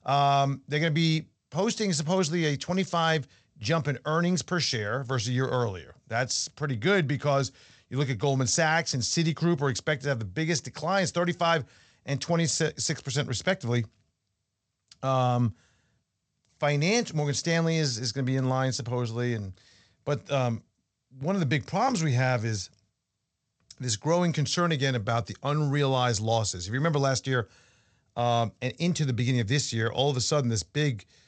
Um, they're going to be posting supposedly a twenty-five jump in earnings per share versus a year earlier. That's pretty good because you look at Goldman Sachs and Citigroup are expected to have the biggest declines, thirty-five and twenty-six percent, respectively. Um, financial Morgan Stanley is, is going to be in line supposedly, and but um, one of the big problems we have is. This growing concern again about the unrealized losses. If you remember last year, um, and into the beginning of this year, all of a sudden this big,